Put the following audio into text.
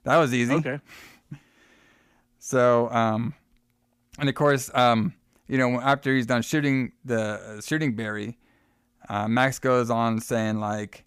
that was easy. Okay. So, um, and of course, um, you know after he's done shooting the uh, shooting Barry, uh, Max goes on saying like